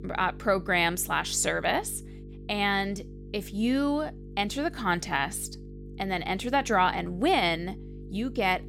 program uh, slash service. And if you enter the contest and then enter that draw and win, you get